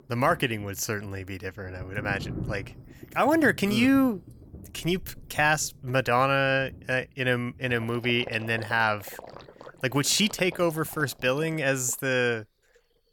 The marketing would certainly be different I would imagine. Like I wonder can mm. you can you cast Madonna uh, in a in a movie and then have like would she take over first billing as the